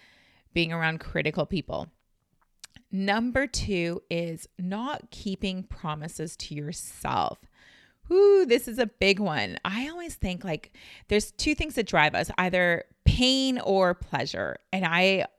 being around critical people. Number two is not keeping promises to yourself. Ooh, this is a big one. I always think like there's two things that drive us either pain or pleasure. And I